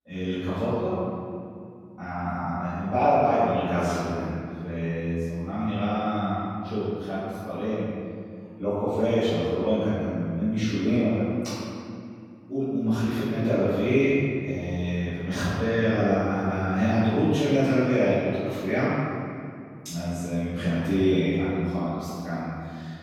אה, לקוות לו. בעל הבית במרכז הזה, וזה אומנם נראה, שוב, מבחינת מספרים, לא כובש, אנחנו לא רואים כאן, כאן בישולים, אבל... הוא, הוא מחליף את נטע לביא אה, ומכפר על, על ההיעדרות של נטע לביא, ההיעדרות הכפויה. אז אה, מבחינתי, עלי מוחמד הוא שחקן,